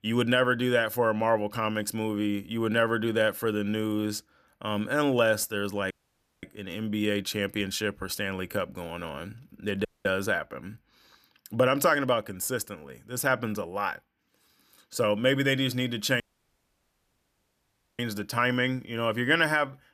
you would never do that for a Marvel Comics movie. You would never do that for the news, um, unless there's like an NBA championship or Stanley Cup going on. It does happen, but I'm talking about consistently. This happens a lot, so maybe they just need to change the timing. You know, if you're gonna have